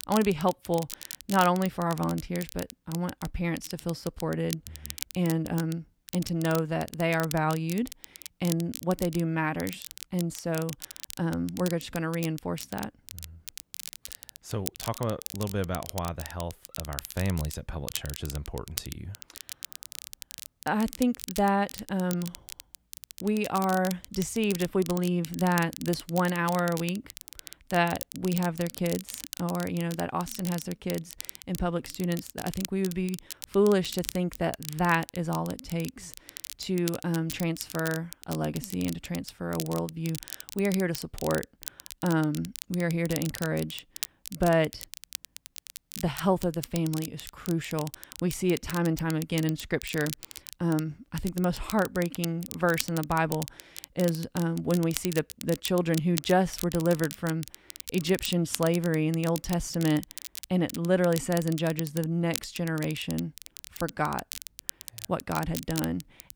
I want to be helpful, not only for our volunteers, but I want our parents to feel supported, and um, and to know that they are valued, and what they do matters. And so um, we're just going to reinforce that. So, talk a little bit about why the health of our families at public church is important to you. I think that um, we are deceived if we believe that this one hour a week that we have their kids, or, you know, that Austin has their kids in public students, I think we would be foolish to think that that is all it takes to um, transfer a legacy and to transfer a worldview. We are here to support, um, we are here to encourage. But the health of the family is crucial. We see it time and time again in Scripture. Um, I think the most heartbreaking verse in the Bible is um, when we see the the children who just were delivered from Egyptian slavery in the Old Testament, and it literally says and Judges, the next generation forgot yeah. what God had done.